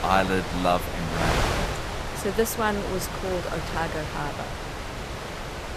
eyelid, love, and rain. So this one was called Otago Harbour.